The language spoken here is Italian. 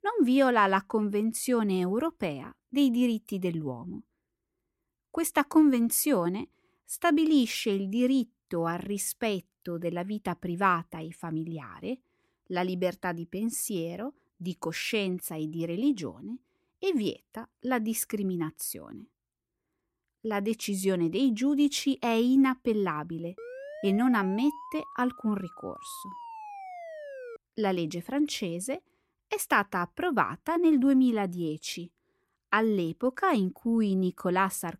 non viola la Convenzione europea dei diritti dell'uomo. Questa Convenzione stabilisce il diritto al rispetto della vita privata e familiare, la libertà di pensiero, di coscienza e di religione, e vieta la discriminazione. La decisione dei giudici è inappellabile e non ammette alcun ricorso. La legge francese è stata approvata nel 2010, all'epoca in cui Nicolas